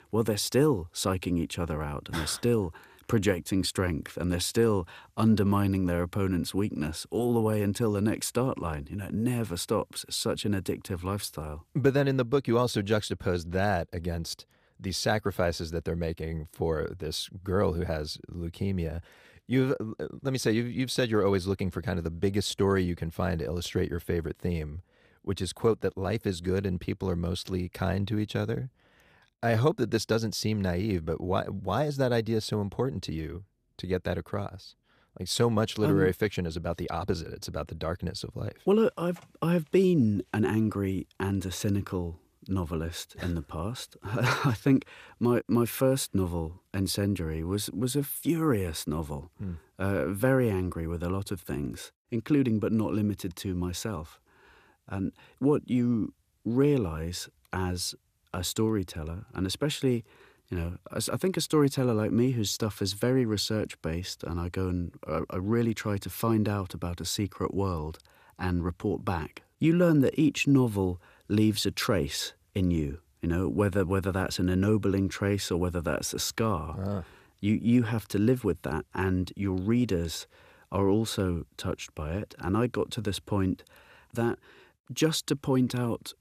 well they're still psyching each other out and they're still projecting strength and they're still undermining their opponent's weakness all the way until the next start line you know it never stops such an addictive lifestyle but then in the book you also juxtapose that against the sacrifices that they're making for this girl who has leukemia you let me say you've, you've said you're always looking for kind of the biggest story you can find to illustrate your favorite theme which is quote that life is good and people are mostly kind to each other I hope that this doesn't seem naive, but why, why is that idea so important to you to get that across? Like, so much literary um, fiction is about the opposite. It's about the darkness of life. Well, I, I've I have been an angry and a cynical novelist in the past. I think my, my first novel, Incendiary, was, was a furious novel, mm. uh, very angry with a lot of things, including but not limited to myself. And what you realize as a storyteller and especially you know I think a storyteller like me whose stuff is very research based and I go and I really try to find out about a secret world and report back you learn that each novel leaves a trace in you you know whether whether that's an ennobling trace or whether that's a scar uh. you you have to live with that and your readers are also touched by it and i got to this point that just to point out